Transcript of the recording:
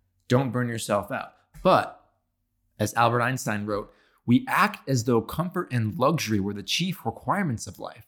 Don't burn yourself out. But as Albert Einstein wrote, "We act as though comfort and luxury were the chief requirements of